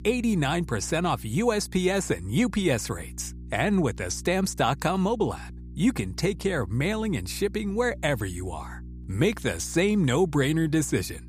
89% off USPS and UPS rates and with the Stamps.com mobile app. You can take care of mailing and shipping wherever you are. Make the same no brainer decision